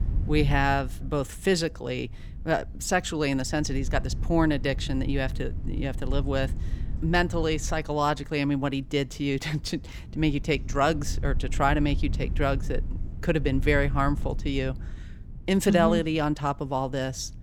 We have both physically. Uh, sexually in the sense that he's got this porn addiction that you have to you have to live with mentally psychologically i mean what he did to you to to, to make you take drugs or to try to make you take drugs that could have been very harmful to you infidelity mm-hmm. on top of all this